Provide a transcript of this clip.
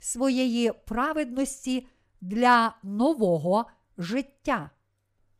своєї праведності для нового життя.